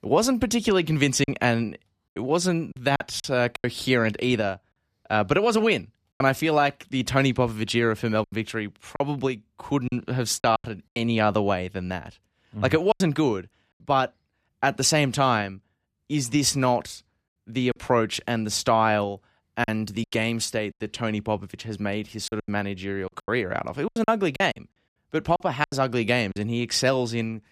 it wasn't particularly convincing, and it wasn't that uh, coherent either, uh, but it was a win. And I feel like the Tony Popovich era for Melbourne victory probably couldn't have started any other way than that. Mm-hmm. Like, it wasn't good, but at the same time, is this not the approach and the style and the game state that Tony Popovich has made his sort of managerial career out of? It was an ugly game, but Popper has ugly games and he excels in